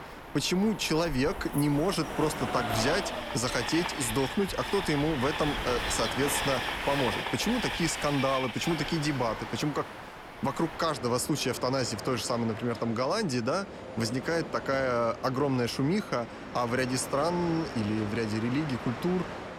почему человек не может просто так взять, захотеть, сдохнуть, а кто-то ему в этом, соответственно, поможет. Почему такие скандалы, почему такие дебаты, почему как вокруг каждого случая автоназии в той же самой, например, там Голландии, да, возникает такая огромная шумиха, а в ряде стран или в ряде религий, культур